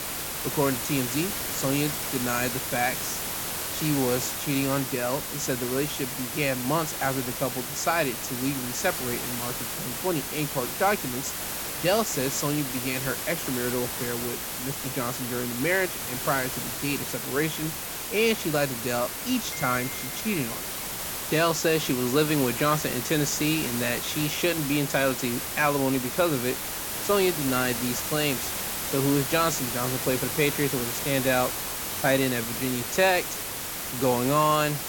According to TMZ, Sonia denied the facts she was cheating on Dell and said the relationship began months after the couple decided to legally separate in March of 2020. In court documents, Dell said Sonia began her extramarital affair with Mr. Johnson during the marriage and prior to the date of separation, and she lied to Dell each time she cheated on him. Dale says she was living with Johnson in Tennessee and that she shouldn't be entitled to alimony because of it. Sonia denied these claims. So, who is Johnson? Johnson played for the Patriots It was a standout tight end at Virginia Tech. Going on,